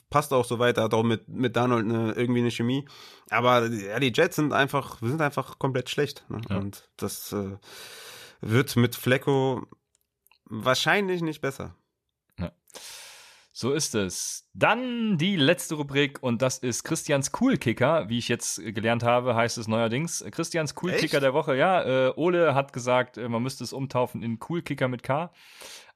passt auch so weiter, auch mit mit Donald ne, irgendwie eine Chemie. Aber ja, die Jets sind einfach, sind einfach komplett schlecht ne? ja. und das äh, wird mit Flecko wahrscheinlich nicht besser. Ja, so ist es. Dann die letzte Rubrik und das ist Christians Coolkicker, wie ich jetzt gelernt habe, heißt es neuerdings. Christians Coolkicker der Woche. Ja, äh, Ole hat gesagt, man müsste es umtaufen in Coolkicker mit K.